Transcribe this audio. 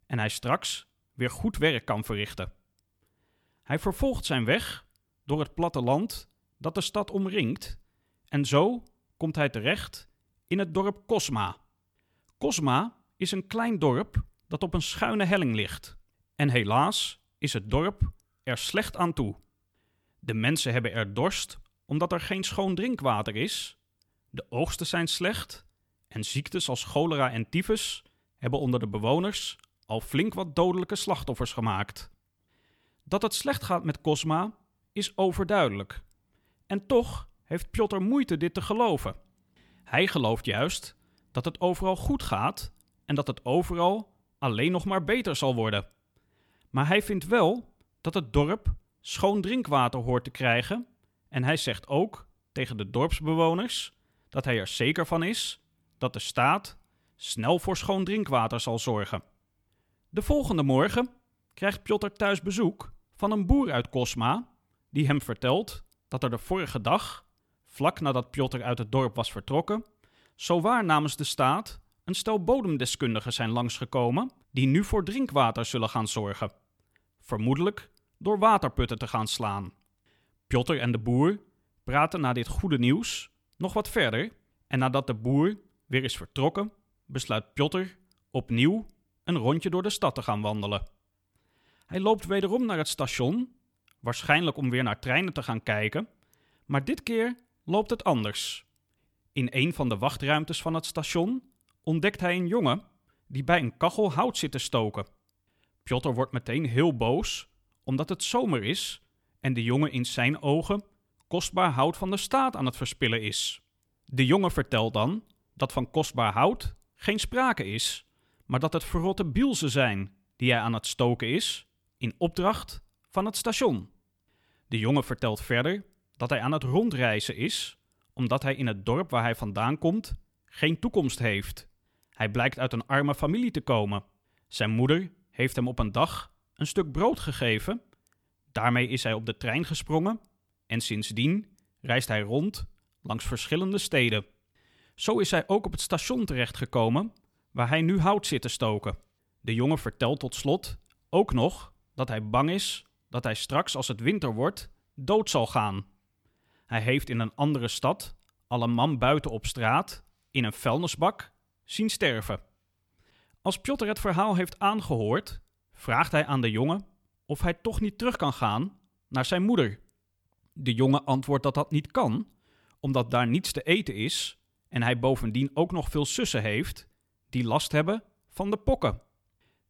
en hij straks weer goed werk kan verrichten. Hij vervolgt zijn weg door het platteland dat de stad omringt, en zo komt hij terecht in het dorp Cosma. Cosma is een klein dorp dat op een schuine helling ligt, en helaas is het dorp er slecht aan toe. De mensen hebben er dorst omdat er geen schoon drinkwater is, de oogsten zijn slecht, en ziektes als cholera en tyfus hebben onder de bewoners al flink wat dodelijke slachtoffers gemaakt. Dat het slecht gaat met Kosma is overduidelijk. En toch heeft Piotr moeite dit te geloven. Hij gelooft juist dat het overal goed gaat en dat het overal alleen nog maar beter zal worden. Maar hij vindt wel dat het dorp schoon drinkwater hoort te krijgen en hij zegt ook tegen de dorpsbewoners dat hij er zeker van is dat de staat Snel voor schoon drinkwater zal zorgen. De volgende morgen krijgt Piotr thuis bezoek van een boer uit Kosma... die hem vertelt dat er de vorige dag, vlak nadat Piotr uit het dorp was vertrokken. zowaar namens de staat een stel bodemdeskundigen zijn langsgekomen die nu voor drinkwater zullen gaan zorgen. vermoedelijk door waterputten te gaan slaan. Piotr en de boer praten na dit goede nieuws nog wat verder en nadat de boer weer is vertrokken. Besluit Potter opnieuw een rondje door de stad te gaan wandelen. Hij loopt wederom naar het station, waarschijnlijk om weer naar treinen te gaan kijken, maar dit keer loopt het anders. In een van de wachtruimtes van het station ontdekt hij een jongen die bij een kachel hout zit te stoken. Potter wordt meteen heel boos omdat het zomer is en de jongen in zijn ogen kostbaar hout van de staat aan het verspillen is. De jongen vertelt dan dat van kostbaar hout. Geen sprake is, maar dat het verrotte bielsen zijn die hij aan het stoken is, in opdracht van het station. De jongen vertelt verder dat hij aan het rondreizen is, omdat hij in het dorp waar hij vandaan komt geen toekomst heeft. Hij blijkt uit een arme familie te komen. Zijn moeder heeft hem op een dag een stuk brood gegeven, daarmee is hij op de trein gesprongen en sindsdien reist hij rond langs verschillende steden. Zo is hij ook op het station terechtgekomen waar hij nu hout zit te stoken. De jongen vertelt tot slot ook nog dat hij bang is dat hij straks als het winter wordt dood zal gaan. Hij heeft in een andere stad al een man buiten op straat in een vuilnisbak zien sterven. Als Pjotter het verhaal heeft aangehoord, vraagt hij aan de jongen of hij toch niet terug kan gaan naar zijn moeder. De jongen antwoordt dat dat niet kan, omdat daar niets te eten is. En hij bovendien ook nog veel sussen heeft die last hebben van de pokken.